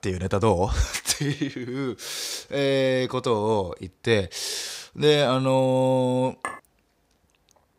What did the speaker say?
ていうネタどう っていうことを言ってであのー